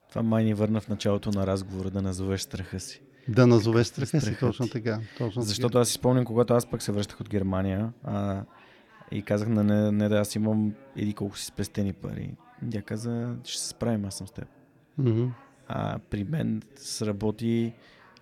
Това май ни върна в началото на разговора да назовеш страха си. Да назове страх не си точно така. Точно. Точно. Защото аз си спомням, когато аз пък се връщах от Германия а, и казах на не, не да аз имам един колко си спестени пари. Тя каза, ще се справим, аз съм с теб. Mm-hmm. А при мен сработи